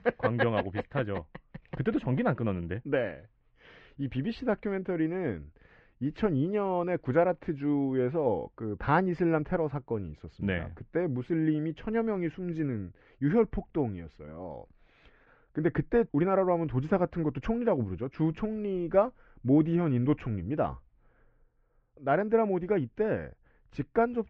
광경하고 비슷하죠. 그때도 전기는 안 끊었는데? 네. 이 BBC 다큐멘터리는 2002년에 구자라트주에서 그 반이슬람 테러 사건이 있었습니다. 네. 그때 무슬림이 천여 명이 숨지는 유혈 폭동이었어요. 근데 그때 우리나라로 하면 도지사 같은 것도 총리라고 부르죠. 주 총리가 모디현 인도 총리입니다. 나렌드라 모디가 이때